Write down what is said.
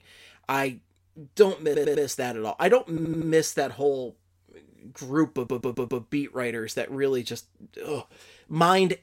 I don't miss that at all. I don't miss that whole group of beat writers that really just ugh, mind